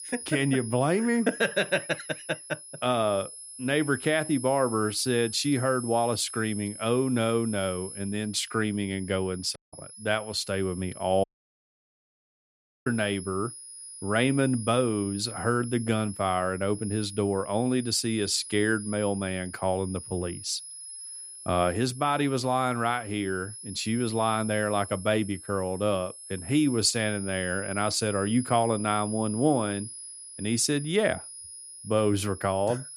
can you blame him? uh, neighbor Kathy Barber said she heard Wallace screaming, oh no, no, and then screaming and going silent. That will stay with me all another neighbor. Raymond Bose heard the gunfire and opened his door only to see a scared mailman calling the police. Uh his body was lying right here and she was lying there like a baby curled up and he was standing there and I said, Are you calling nine one one? And he said, Yeah, Bose recalled.